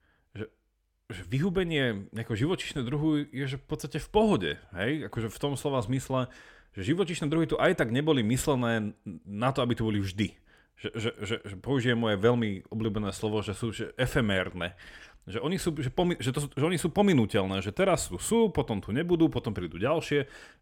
že, že vyhubenie druhu je že v podstate v pohode. Hej? Akože v tom slova zmysle, že živočíšne druhy tu aj tak neboli myslené na to, aby tu boli vždy. Že, že, že, že použijem moje veľmi obľúbené slovo, že sú že efemérne. Že oni sú, že pom, že sú, sú pominutelné, Že teraz tu sú, potom tu nebudú, potom prídu ďalšie.